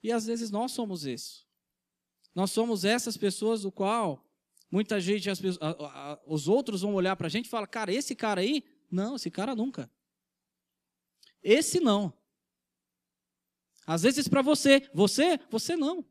E às vezes nós somos isso. Nós somos essas pessoas do qual muita gente, as, a, a, os outros vão olhar para a gente e falar cara, esse cara aí? Não, esse cara nunca. Esse não. Às vezes para você. Você? Você não.